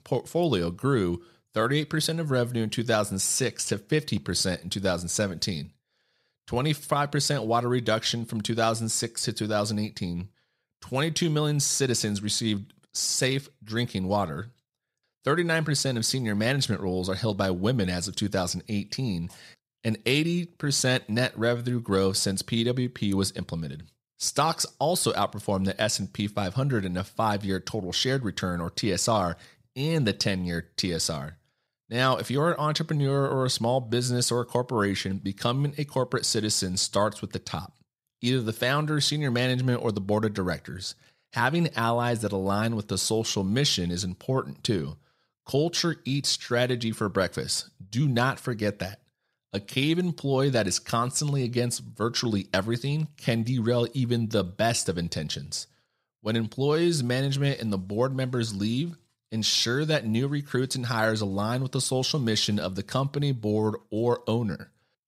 portfolio grew. 38% of revenue in 2006 to 50% in 2017. 25% water reduction from 2006 to 2018. 22 million citizens received safe drinking water. 39% of senior management roles are held by women as of 2018 and 80% net revenue growth since PWP was implemented. Stocks also outperformed the S&P 500 in a 5-year total shared return or TSR and the 10-year TSR. Now, if you're an entrepreneur or a small business or a corporation, becoming a corporate citizen starts with the top either the founder, senior management, or the board of directors. Having allies that align with the social mission is important too. Culture eats strategy for breakfast. Do not forget that. A cave employee that is constantly against virtually everything can derail even the best of intentions. When employees, management, and the board members leave, ensure that new recruits and hires align with the social mission of the company board or owner